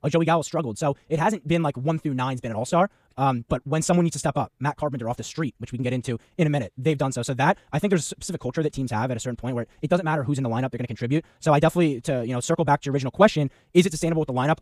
A Joey Gallo struggled, so it hasn't been like one through nine's been an all-star. Um, but when someone needs to step up, Matt Carpenter off the street, which we can get into in a minute, they've done so. So that I think there's a specific culture that teams have at a certain point where it, it doesn't matter who's in the lineup, they're going to contribute. So I definitely to you know circle back to your original question: Is it sustainable with the lineup?